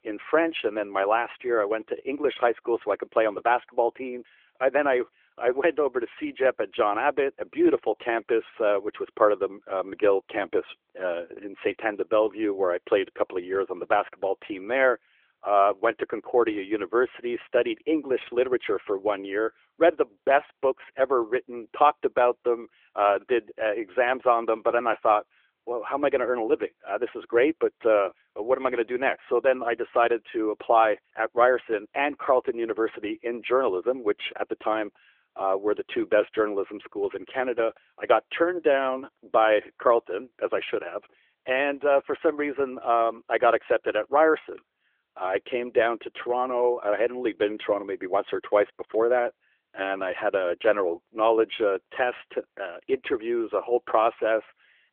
in French. and then my last year I went to English high school so I could play on the basketball team. I then I, I went over to CJEP at John Abbott, a beautiful campus, uh, which was part of the uh, McGill campus uh, in Saint Anne de Bellevue, where I played a couple of years on the basketball team there. Uh, went to Concordia University, studied English literature for one year, read the best books ever written, talked about them, uh, did uh, exams on them. But then I thought, well, how am I going to earn a living? Uh, this is great, but uh, what am I going to do next? So then I decided to apply at Ryerson and Carleton University in journalism, which at the time uh, were the two best journalism schools in Canada. I got turned down by Carleton, as I should have. And uh, for some reason, um, I got accepted at Ryerson. I came down to Toronto. I had only really been in to Toronto maybe once or twice before that. And I had a general knowledge uh, test, uh, interviews, a whole process.